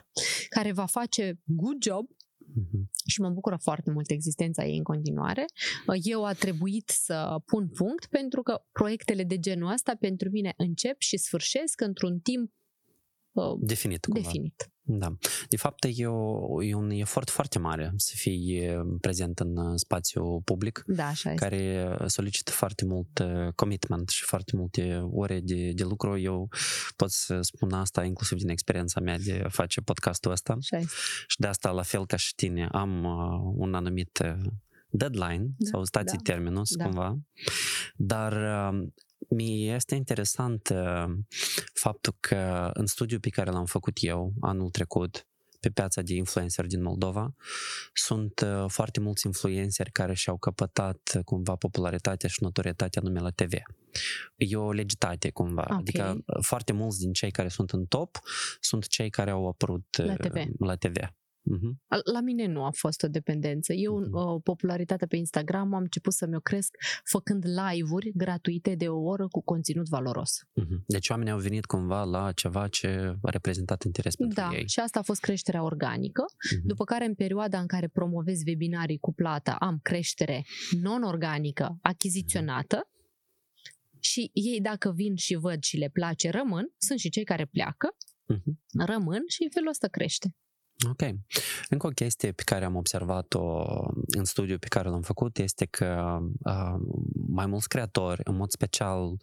care va face good job uh-huh. și mă bucură foarte mult existența ei în continuare. Eu a trebuit să pun punct pentru că proiectele de genul ăsta pentru mine încep și sfârșesc într-un timp Definit. Cumva. Definit. Da. De fapt, e, o, e un efort foarte mare să fii prezent în spațiu public, da, așa este. care solicită foarte mult commitment și foarte multe ore de, de lucru. Eu pot să spun asta inclusiv din experiența mea de a face podcastul ăsta. Așa este. Și de asta, la fel ca și tine, am un anumit deadline da, sau stații da, terminus, da. cumva. Dar... Mi este interesant uh, faptul că în studiul pe care l-am făcut eu, anul trecut, pe piața de influencer din Moldova, sunt uh, foarte mulți influenceri care și-au căpătat, cumva, popularitatea și notorietatea, anume, la TV. E o legitate, cumva. Okay. Adică foarte mulți din cei care sunt în top sunt cei care au apărut la TV. Uh, la TV. Uh-huh. la mine nu a fost o dependență eu uh-huh. o popularitate pe Instagram am început să mi-o cresc făcând live-uri gratuite de o oră cu conținut valoros. Uh-huh. Deci oamenii au venit cumva la ceva ce a reprezentat interes pentru da, ei. Da, și asta a fost creșterea organică, uh-huh. după care în perioada în care promovez webinarii cu plată am creștere non-organică achiziționată uh-huh. și ei dacă vin și văd și le place rămân, sunt și cei care pleacă, uh-huh. rămân și în felul ăsta crește. Ok. Încă o chestie pe care am observat-o în studiu pe care l-am făcut este că uh, mai mulți creatori, în mod special